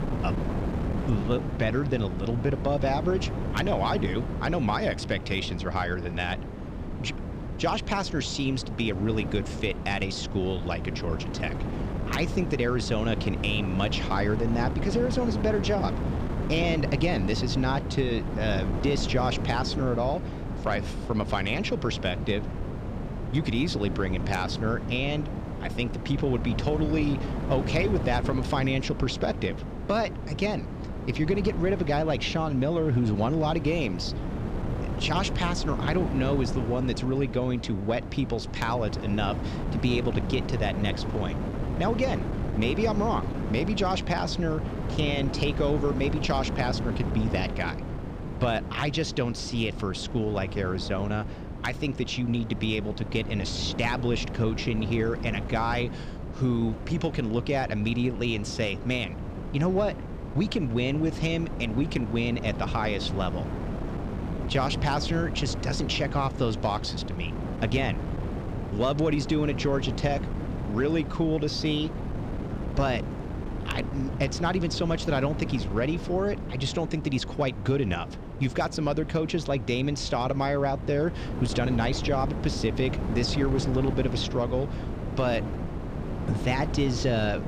a better than a little bit above average? I know I do. I know my expectations are higher than that. Josh Passner seems to be a really good fit at a school like a Georgia Tech. I think that Arizona can aim much higher than that because Arizona's a better job. And again, this is not to uh, diss Josh Passner at all. From a financial perspective, you could easily bring in Passner. And I think the people would be totally okay with that from a financial perspective. But again, if you're going to get rid of a guy like Sean Miller, who's won a lot of games, Josh Passner, I don't know, is the one that's really going to wet people's palate enough to be able to get to that next point. Now, again, maybe I'm wrong. Maybe Josh Passner can take over. Maybe Josh Passner could be that guy. But I just don't see it for a school like Arizona. I think that you need to be able to get an established coach in here and a guy who people can look at immediately and say, man, you know what? We can win with him and we can win at the highest level. Josh Pastner just doesn't check off those boxes to me. Again, love what he's doing at Georgia Tech. Really cool to see, but I, it's not even so much that I don't think he's ready for it. I just don't think that he's quite good enough. You've got some other coaches like Damon Stoudemire out there who's done a nice job at Pacific. This year was a little bit of a struggle, but. That is, uh,